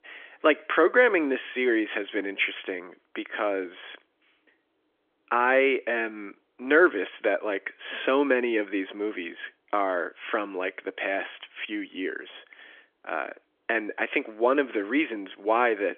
like programming this series has been interesting because I am nervous that like so many of these movies are from like the past few years uh, and I think one of the reasons why that